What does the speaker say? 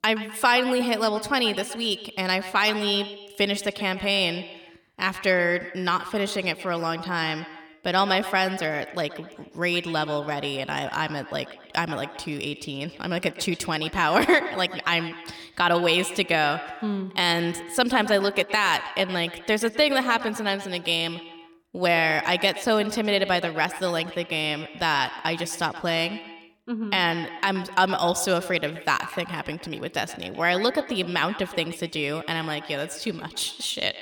I finally hit level twenty this week, and I finally finished the campaign after not finishing it for a long time. But all my friends are like raid level ready and I am at like I'm at like 218. I'm like at 220 power. like I'm got a ways to go. Mm. And sometimes I look at that and like there's a thing that happens sometimes in a game where I get so intimidated by the rest of the length of the game that I just stop playing. Mm-hmm. And I'm I'm also afraid of that thing happening to me with Destiny where I look at the amount of things to do and I'm like, yeah, that's too much shit